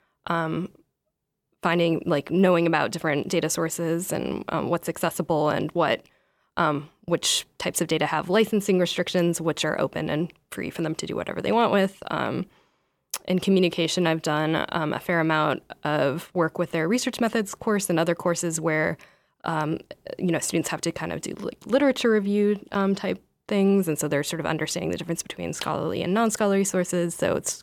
um, finding, like, knowing about different data sources and um, what's accessible and what, um, which types of data have licensing restrictions, which are open and free for them to do whatever they want with. Um, in communication, I've done um, a fair amount of work with their research methods course and other courses where. Um, you know students have to kind of do like literature review um, type things and so they're sort of understanding the difference between scholarly and non-scholarly sources so it's